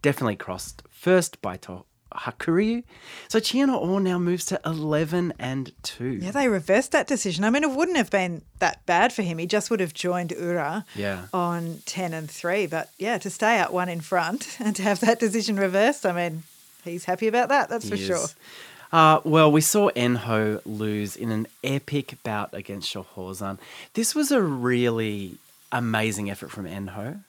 definitely crossed first by to hakuryu so Chiyono all now moves to 11 and 2 yeah they reversed that decision i mean it wouldn't have been that bad for him he just would have joined ura yeah. on 10 and 3 but yeah to stay at one in front and to have that decision reversed i mean he's happy about that that's he for is. sure uh, well we saw enho lose in an epic bout against Shohozan. this was a really amazing effort from enho